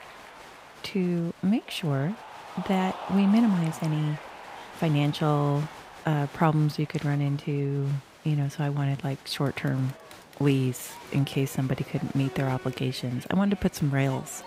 to make sure that we minimize any financial uh, problems you could run into. You know, so I wanted like short term lease in case somebody couldn't meet their obligations. I wanted to put some rails